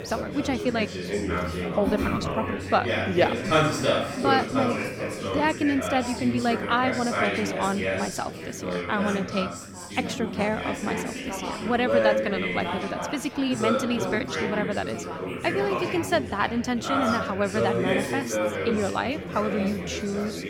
summer, which I feel like. It's a whole different host of problems but yeah but like that can instead you can be like I want to focus on myself this year I want to take extra care of myself this year whatever that's going to look like whether that's physically mentally spiritually whatever that is I feel like you can set that intention and that however that manifests in your life however you choose